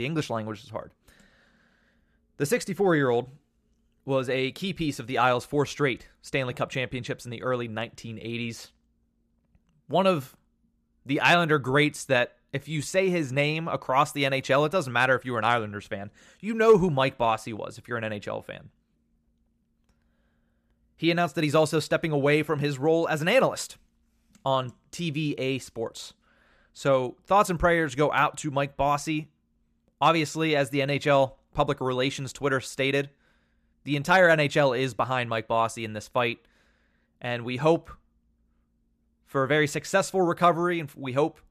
English language is hard. The 64-year-old was a key piece of the Isles' four straight Stanley Cup championships in the early 1980s. One of the Islander greats that, if you say his name across the NHL, it doesn't matter if you're an Islanders fan, you know who Mike Bossy was. If you're an NHL fan, he announced that he's also stepping away from his role as an analyst on TVA Sports. So thoughts and prayers go out to Mike Bossy. Obviously, as the NHL public relations Twitter stated the entire nhl is behind mike bossy in this fight and we hope for a very successful recovery and we hope